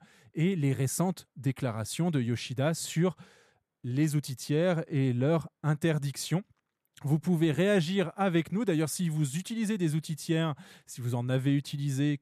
et les récentes déclarations de Yoshida sur les outils tiers et leur interdiction. Vous pouvez réagir avec nous. D'ailleurs, si vous utilisez des outils tiers, si vous en avez utilisé,